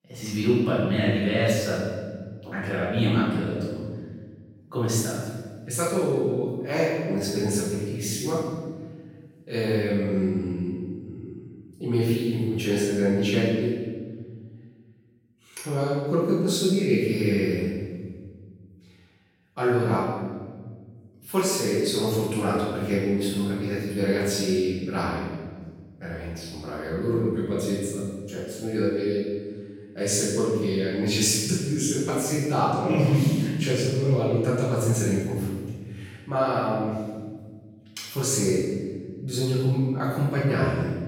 e si sviluppa in maniera diversa anche dalla mia, ma anche dalla tua? Come è stato? È stata, un'esperienza bellissima. Ehm i miei figli cominciano a essere grandicelli. Quello che posso dire è che... Allora, forse sono fortunato perché mi sono capitati due ragazzi bravi, veramente sono bravi, allora, loro hanno più pazienza, cioè sono io davvero a essere quello che ha il necessito di essere pazientato, no? Mm-hmm. Cioè, loro hanno tanta pazienza nei miei confronti, ma forse bisogna accompagnarli.